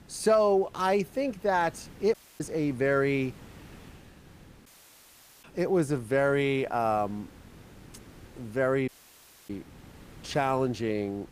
So I think that it was a very it was a very, um, very, challenging uh,